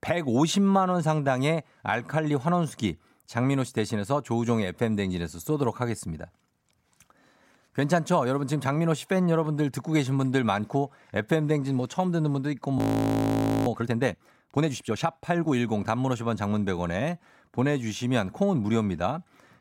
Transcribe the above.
150만원 상당의 알칼리 환원수기. 장민호 씨 대신해서 조우종의 f m 댕 엔진에서 쏘도록 하겠습니다. 괜찮죠? 여러분, 지금 장민호 씨팬 여러분들 듣고 계신 분들 많고, FM 댕진 뭐 처음 듣는 분도 있고 뭐 그럴 텐데, 보내주십시오. 샵8910 단문호 시번 장문백원에 보내주시면, 콩은 무료입니다.